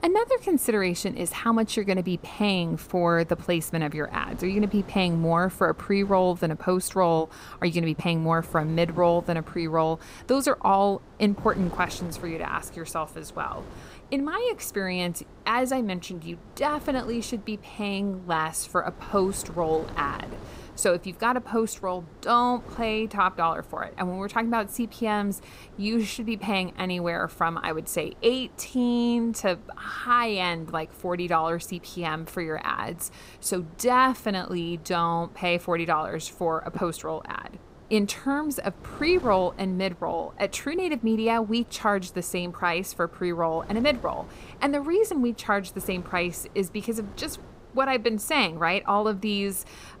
Another consideration is how much you're going to be paying for the placement of your ads. Are you going to be paying more for a pre-roll than a post-roll? Are you going to be paying more for a mid-roll than a pre-roll? Those are all important questions for you to ask yourself as well. In my experience, as I mentioned, you definitely should be paying less for a post roll ad. So if you've got a post roll, don't pay top dollar for it. And when we're talking about CPMs, you should be paying anywhere from I would say 18 to high end like $40 CPM for your ads. So definitely don't pay $40 for a post roll ad. In terms of pre roll and mid roll, at True Native Media, we charge the same price for pre roll and a mid roll. And the reason we charge the same price is because of just what I've been saying, right? All of these